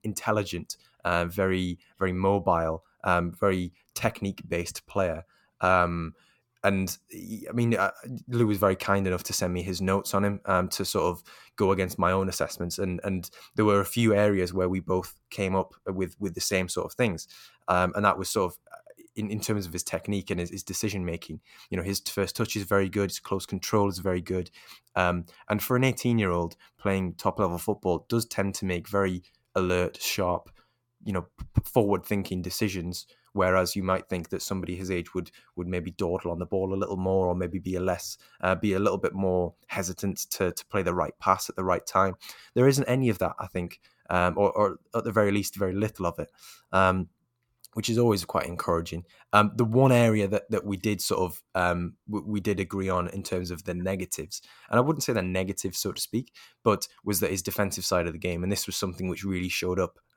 intelligent. Uh, very, very mobile, um, very technique based player. Um, and he, I mean, uh, Lou was very kind enough to send me his notes on him um, to sort of go against my own assessments. And, and there were a few areas where we both came up with, with the same sort of things. Um, and that was sort of in, in terms of his technique and his, his decision making. You know, his first touch is very good, his close control is very good. Um, and for an 18 year old playing top level football, does tend to make very alert, sharp. You know, p- forward-thinking decisions. Whereas you might think that somebody his age would, would maybe dawdle on the ball a little more, or maybe be a less uh, be a little bit more hesitant to to play the right pass at the right time. There isn't any of that, I think, um, or, or at the very least, very little of it, um, which is always quite encouraging. Um, the one area that, that we did sort of um, we, we did agree on in terms of the negatives, and I wouldn't say the negative, so to speak, but was that his defensive side of the game, and this was something which really showed up.